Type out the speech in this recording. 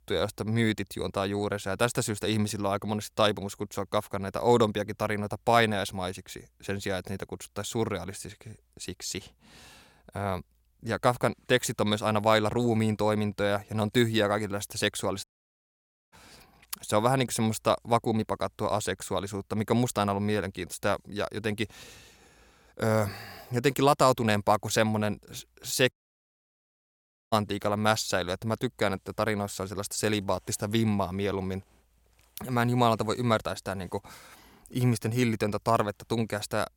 joista myytit juontaa juurensa. Ja tästä syystä ihmisillä on aika monesti taipumus kutsua Kafkan näitä oudompiakin tarinoita paineismaisiksi, sen sijaan, että niitä kutsuttaisiin surrealistisiksi. Ja Kafkan tekstit on myös aina vailla ruumiin toimintoja, ja ne on tyhjiä kaikenlaista seksuaalista se on vähän niin kuin semmoista vakuumipakattua aseksuaalisuutta, mikä on musta aina ollut mielenkiintoista ja jotenkin, ö, jotenkin latautuneempaa kuin semmoinen seksillä romantiikalla mässäily. Että mä tykkään, että tarinoissa on sellaista selibaattista vimmaa mieluummin. Mä en jumalalta voi ymmärtää sitä niin kuin ihmisten hillitöntä tarvetta tunkea sitä...